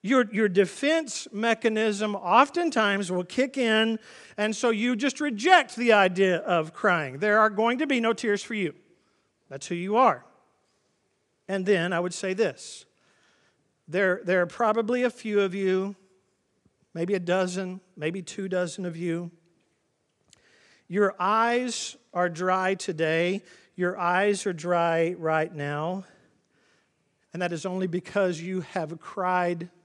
Your, your defense mechanism oftentimes will kick in, and so you just reject the idea of crying. There are going to be no tears for you. That's who you are. And then I would say this there, there are probably a few of you, maybe a dozen, maybe two dozen of you. Your eyes are dry today, your eyes are dry right now, and that is only because you have cried.